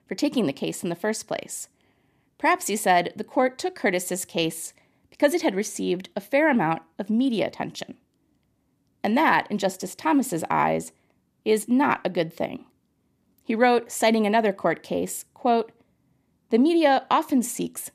for taking the case in the first place. Perhaps he said the court took Curtis's case because it had received a fair amount of media attention. And that, in Justice Thomas's eyes, is not a good thing. He wrote, citing another court case quote, The media often seeks